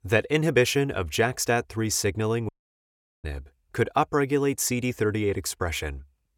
that inhibition of Jakstat3 signaling ruxolitinib could upregulate CD38 expression,